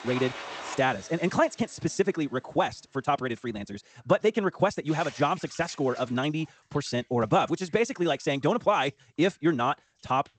rated status. And, and clients can't specifically request for top rated freelancers, but they can request that you have a job success score of 90% or above, which is basically like saying don't apply if you're not top.